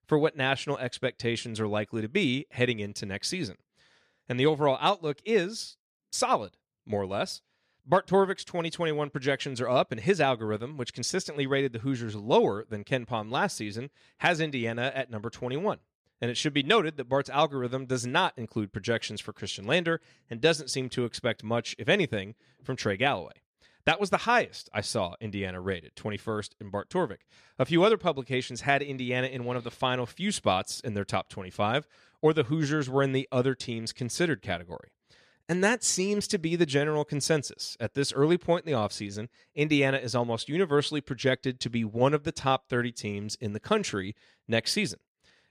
for what national expectations are likely to be heading into next season. And the overall outlook is solid, more or less. Bart Torvik's 2021 projections are up, and his algorithm, which consistently rated the Hoosiers lower than Ken Palm last season, has Indiana at number 21. And it should be noted that Bart's algorithm does not include projections for Christian Lander and doesn't seem to expect much if anything from Trey Galloway. That was the highest I saw Indiana rated, 21st in Bart Torvik. A few other publications had Indiana in one of the final few spots in their top 25, or the Hoosiers were in the other teams considered category. And that seems to be the general consensus. At this early point in the offseason, Indiana is almost universally projected to be one of the top 30 teams in the country next season.